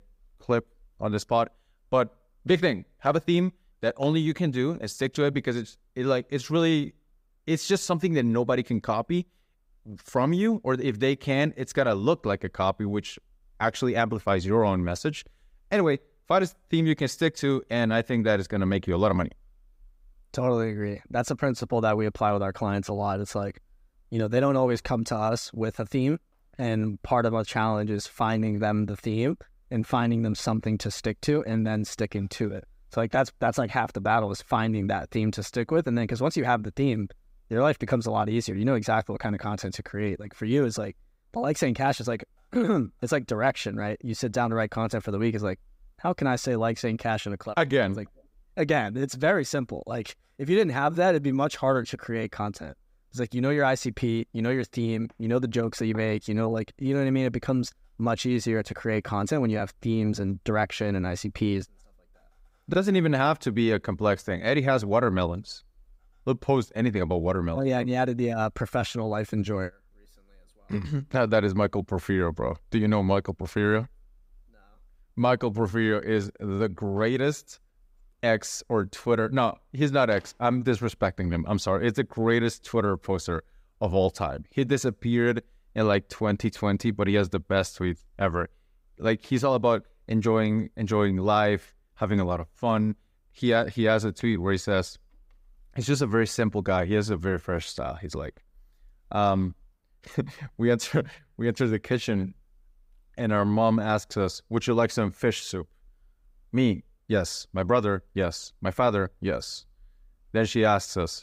clip on this spot. But big thing, have a theme that only you can do and stick to it because it's it like it's really it's just something that nobody can copy from you, or if they can, it's gotta look like a copy, which actually amplifies your own message. Anyway find a theme you can stick to. And I think that is going to make you a lot of money. Totally agree. That's a principle that we apply with our clients a lot. It's like, you know, they don't always come to us with a theme. And part of our challenge is finding them the theme and finding them something to stick to and then sticking to it. So like, that's that's like half the battle is finding that theme to stick with. And then because once you have the theme, your life becomes a lot easier. You know exactly what kind of content to create. Like for you, it's like, I like saying cash is like, it's like direction, right? You sit down to write content for the week. It's like, how can i say like saying cash in a club again it's like, again it's very simple like if you didn't have that it'd be much harder to create content it's like you know your icp you know your theme you know the jokes that you make you know like you know what i mean it becomes much easier to create content when you have themes and direction and icps it doesn't even have to be a complex thing eddie has watermelons he post anything about watermelon oh, yeah and he added the uh, professional life enjoyer recently as well mm-hmm. that is michael porfirio bro do you know michael porfirio michael porfirio is the greatest ex or twitter no he's not ex i'm disrespecting him i'm sorry it's the greatest twitter poster of all time he disappeared in like 2020 but he has the best tweet ever like he's all about enjoying enjoying life having a lot of fun he, ha- he has a tweet where he says he's just a very simple guy he has a very fresh style he's like um we, enter, we enter the kitchen and our mom asks us, would you like some fish soup? Me, yes. My brother, yes. My father, yes. Then she asks us,